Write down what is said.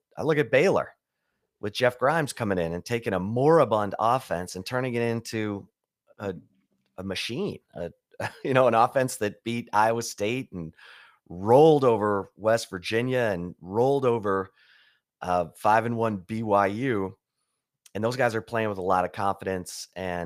I look at Baylor with Jeff Grimes coming in and taking a moribund offense and turning it into a, a machine. A you know, an offense that beat Iowa State and. Rolled over West Virginia and rolled over uh, five and one BYU, and those guys are playing with a lot of confidence